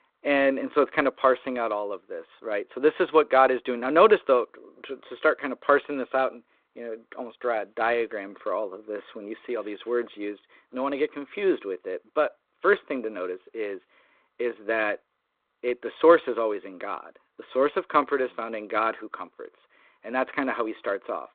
and and so it's kind of parsing out all of this right so this is what god is doing now notice though to, to start kind of parsing this out and you know, almost draw a diagram for all of this when you see all these words used. You don't want to get confused with it. But first thing to notice is, is that it the source is always in God. The source of comfort is found in God who comforts, and that's kind of how he starts off.